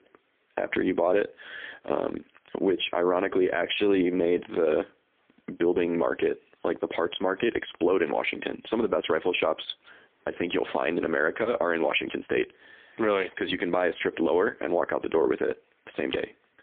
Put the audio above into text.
after you bought it. um, Which ironically actually made the building market, like the parts market, explode in Washington. Some of the best rifle shops, I think you'll find in America, are in Washington State. Really? Because you can buy a stripped lower and walk out the door with it the same day.